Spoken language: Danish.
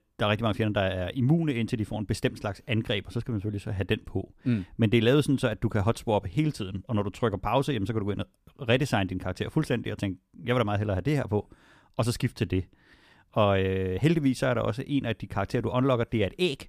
er rigtig mange fjender, der er immune, indtil de får en bestemt slags angreb, og så skal man selvfølgelig så have den på. Mm. Men det er lavet sådan så, at du kan hot op hele tiden, og når du trykker pause, jamen, så kan du gå ind og redesign din karakter fuldstændig, og tænke, jeg vil da meget hellere have det her på, og så skifte til det. Og øh, heldigvis er der også en af de karakterer, du unlocker, det er et æg.